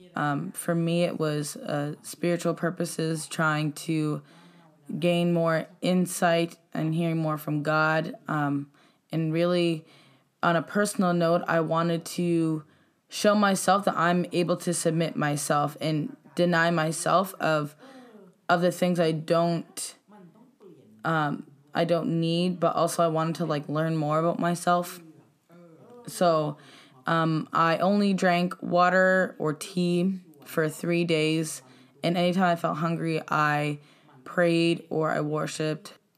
Um for me it was uh spiritual purposes, trying to gain more insight and hearing more from God. Um and really on a personal note I wanted to Show myself that I'm able to submit myself and deny myself of, of the things I don't, um, I don't need. But also, I wanted to like learn more about myself. So, um, I only drank water or tea for three days. And anytime I felt hungry, I prayed or I worshipped